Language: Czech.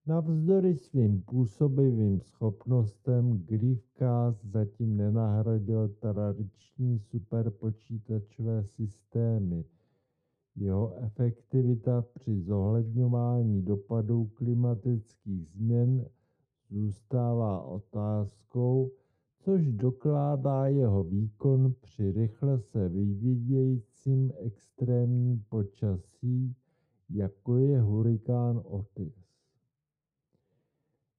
Navzdory svým působivým schopnostem Griefcast zatím nenahradil tradiční superpočítačové systémy. Jeho efektivita při zohledňování dopadů klimatických změn zůstává otázkou, což dokládá jeho výkon při rychle se vyvíjejícím extrémním počasí, jako je hurikán Otis.